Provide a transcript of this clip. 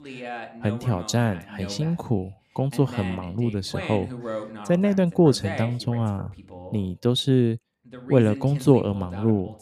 很挑战、很辛苦、工作很忙碌的时候，在那段过程当中啊，你都是？为了工作而忙碌